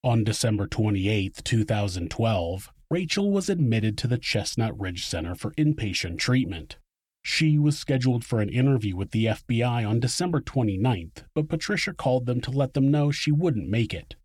On December 28, 2012, Rachel was admitted to the Chestnut Ridge Center for inpatient treatment. She was scheduled for an interview with the FBI on December 29th, but Patricia called them to let them know she wouldn't make it.